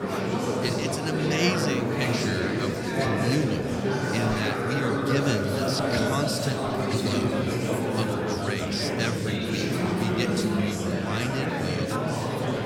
And it's an amazing picture of communion in that we are given this constant glow of grace every week where we get to be reminded of.